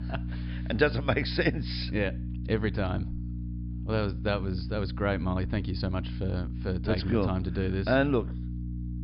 and does it make sense? Yeah. Every time. Well that was that was that was great, Molly. Thank you so much for, for taking cool. the time to do this. And look,